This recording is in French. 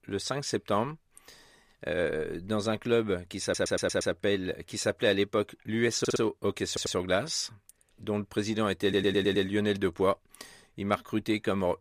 le 5 septembre, euh, dans un club qui, s'appelle, qui s'appelait à l'époque l'USO Hockey sur glace, dont le président était Lionel De il m'a recruté comme